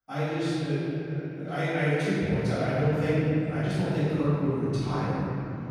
I just uh, uh, I, I have two points. I, I don't think I just don't think Kirk would retire.